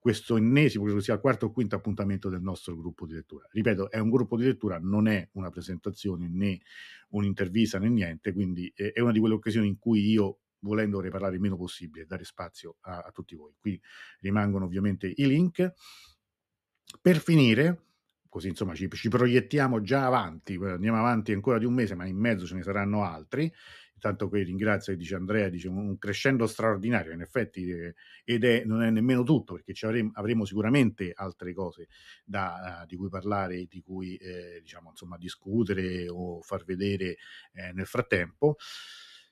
questo innesimo che sia il quarto o quinto appuntamento del nostro gruppo di lettura ripeto è un gruppo di lettura non è una presentazione né un'intervista né niente quindi eh, è una di quelle occasioni in cui io volendo riparlare il meno possibile dare spazio a, a tutti voi qui rimangono ovviamente i link per finire Così insomma ci, ci proiettiamo già avanti, andiamo avanti ancora di un mese, ma in mezzo ce ne saranno altri. Intanto qui ringrazio e dice Andrea, dice, un crescendo straordinario, in effetti, ed è, non è nemmeno tutto, perché ci avremo, avremo sicuramente altre cose da, di cui parlare, di cui eh, diciamo, insomma, discutere o far vedere eh, nel frattempo.